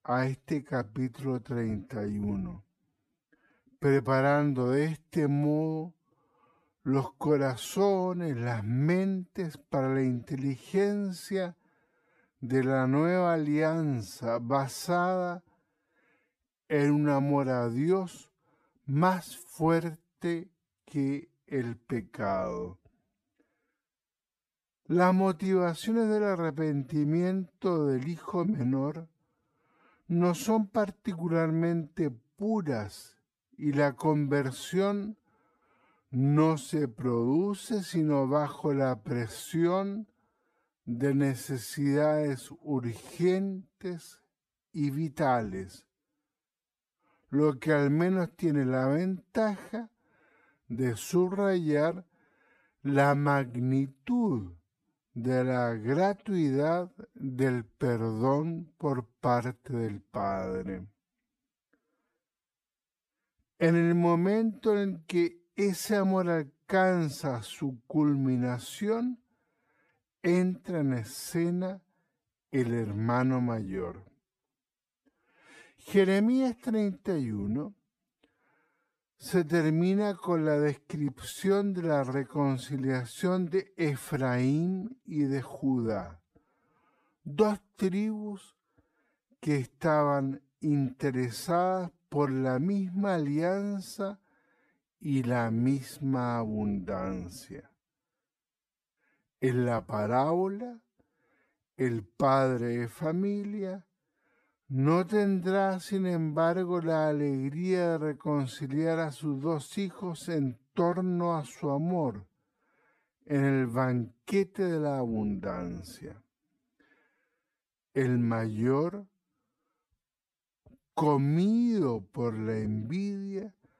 a este capítulo 31, preparando de este modo los corazones, las mentes para la inteligencia de la nueva alianza basada en un amor a Dios más fuerte que el pecado. Las motivaciones del arrepentimiento del hijo menor no son particularmente puras y la conversión no se produce sino bajo la presión de necesidades urgentes y vitales, lo que al menos tiene la ventaja, de subrayar la magnitud de la gratuidad del perdón por parte del Padre. En el momento en el que ese amor alcanza su culminación, entra en escena el hermano mayor. Jeremías 31 se termina con la descripción de la reconciliación de Efraín y de Judá, dos tribus que estaban interesadas por la misma alianza y la misma abundancia. En la parábola, el padre de familia no tendrá, sin embargo, la alegría de reconciliar a sus dos hijos en torno a su amor en el banquete de la abundancia. El mayor, comido por la envidia,